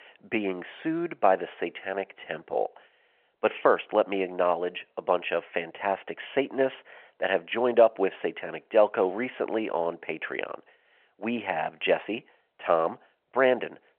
being sued by the Satanic Temple. But first, let me acknowledge a bunch of fantastic Satanists that have joined up with Satanic Delco recently on Patreon. We have Jesse, Tom, Brandon,